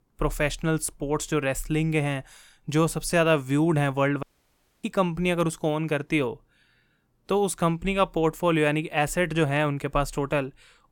professional sports जो wrestling हैं जो सबसे ज़्यादा व्यूड हैं वर्ल्ड वाइड ही कंपनी अगर उसको ओन करती हो तो उस कंपनी का पोर्टफोलियो यानी कि एसेट जो है उनके पास टोटल